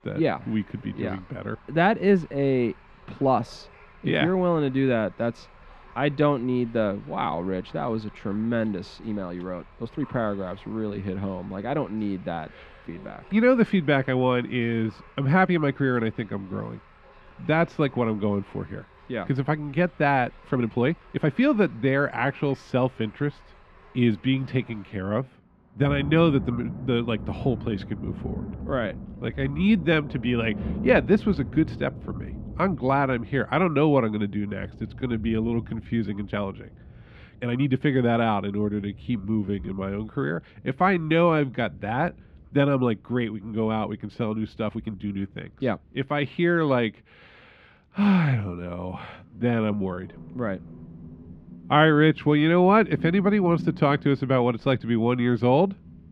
that yeah. we could be doing yeah. better that is a plus if yeah. you're willing to do that that's i don't need the wow rich that was a tremendous email you wrote those three paragraphs really hit home like i don't need that feedback you know the feedback i want is i'm happy in my career and i think i'm growing that's like what i'm going for here yeah because if i can get that from an employee if i feel that their actual self interest is being taken care of then i know that the the like the whole place can move forward right like i need them to be like yeah this was a good step for me I'm glad I'm here. I don't know what I'm going to do next. It's going to be a little confusing and challenging. And I need to figure that out in order to keep moving in my own career. If I know I've got that, then I'm like great, we can go out, we can sell new stuff, we can do new things. Yeah. If I hear like oh, I don't know, then I'm worried. Right. All right, Rich. Well, you know what? If anybody wants to talk to us about what it's like to be 1 years old.